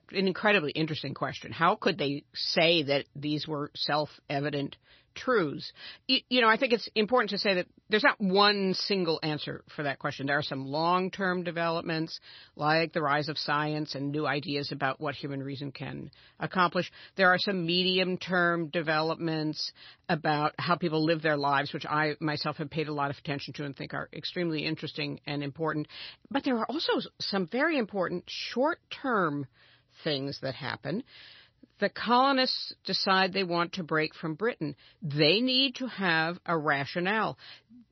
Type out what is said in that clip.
incredibly interesting question. How could they say that these were self evident? Truths. You know, I think it's important to say that there's not one single answer for that question. There are some long term developments like the rise of science and new ideas about what human reason can accomplish. There are some medium term developments about how people live their lives, which I myself have paid a lot of attention to and think are extremely interesting and important. But there are also some very important short term things that happen the colonists decide they want to break from britain they need to have a rationale